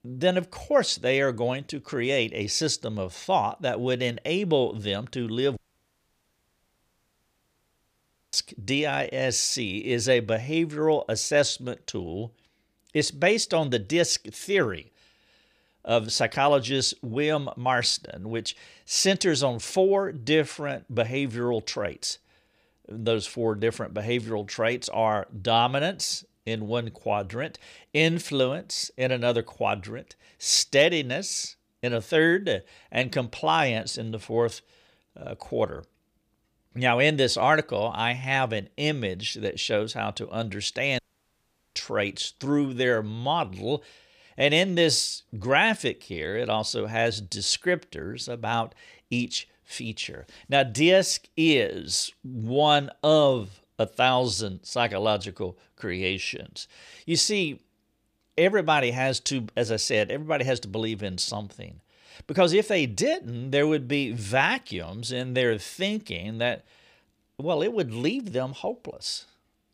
then of course they are going to create a system of thought that would enable them to live DISC, D I S C, is a behavioral assessment tool. It's based on the DISC theory. Of psychologist William Marston, which centers on four different behavioral traits. Those four different behavioral traits are dominance in one quadrant, influence in another quadrant, steadiness in a third, and compliance in the fourth uh, quarter. Now, in this article, I have an image that shows how to understand traits through their model. And in this graphic here, it also has descriptors about each feature. Now, DISC is one of a thousand psychological creations. You see, everybody has to, as I said, everybody has to believe in something. Because if they didn't, there would be vacuums in their thinking that, well, it would leave them hopeless.